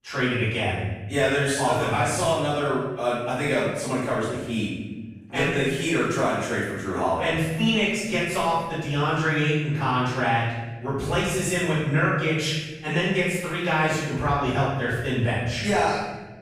traded again. Yeah, there's uh, th- I this. saw another, uh, I think uh, someone covers the Heat, that the Heater are trying to trade for Drew Holiday. And Phoenix gets off the DeAndre Ayton contract, replaces him with Nurkic, and then gets three guys who can probably help their thin bench. Yeah,